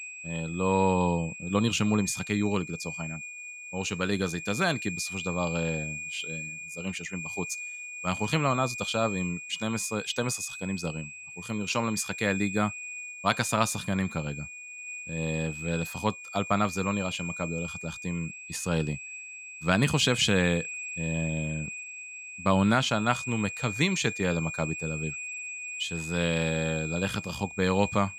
אה, לא, לא נרשמו למשחקי יורו ליג לצורך העניין. ברור שבליגה זה התאזן, כי בסופו של דבר אה, ש, אה, זרים שיושבים בחוץ. ואנחנו הולכים לעונה הזאת עכשיו עם 12, 12 שחקנים זרים. אנחנו הולכים לרשום למשחקי הליגה רק עשרה שחקנים כרגע. אה, ולפחות על פניו זה לא נראה שמכבי הולכת להחתים ישראלי. ואני חושב שבעונה אה, שאנחנו מקווים שתהיה למכבי תל אביב, שזה ללכת רחוק באירופה,